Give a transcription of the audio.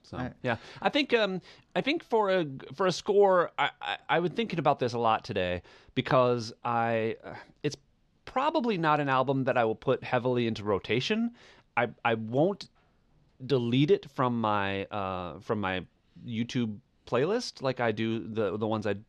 so right. Yeah, I think um, I think for a for a score I I, I was thinking about this a lot today because I uh, it's probably not an album that I will put heavily into rotation I, I won't delete it from my uh, from my YouTube playlist like I do the the ones I